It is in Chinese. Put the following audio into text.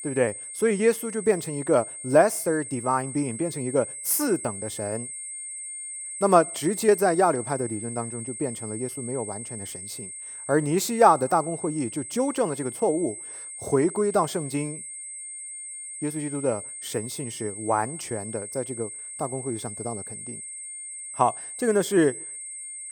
对不对？所以耶稣就变成一个 lesser divine being，变成一个次等的神。那么直接在亚流派的理论当中，就变成了耶稣没有完全的神性。而尼西亚的大公会议就纠正了这个错误，回归到圣经，耶稣基督的神性是完全的，在这个大公会议上得到了肯定。好，这个呢是